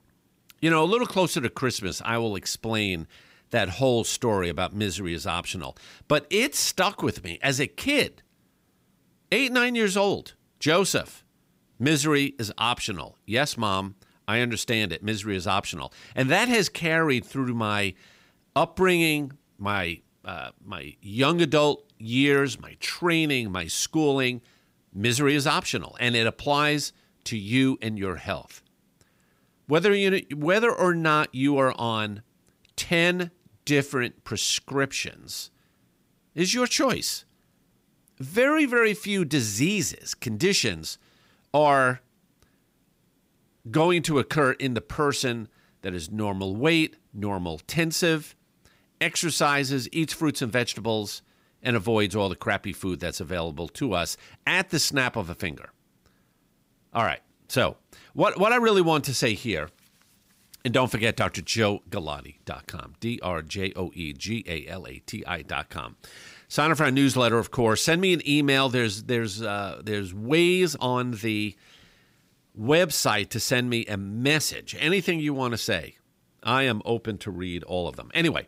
You know, a little closer to Christmas, I will explain that whole story about misery is optional. But it stuck with me as a kid, eight, nine years old. Joseph, misery is optional. Yes, mom, I understand it. Misery is optional. And that has carried through my upbringing, my. Uh, my young adult years, my training, my schooling, misery is optional and it applies to you and your health. Whether, you, whether or not you are on 10 different prescriptions is your choice. Very, very few diseases, conditions are going to occur in the person that is normal weight, normal, tensive. Exercises, eats fruits and vegetables, and avoids all the crappy food that's available to us at the snap of a finger. All right. So, what, what I really want to say here, and don't forget Dr. drjoegalati.com, D R J O E G A L A T I.com. Sign up for our newsletter, of course. Send me an email. There's, there's, uh, there's ways on the website to send me a message. Anything you want to say i am open to read all of them anyway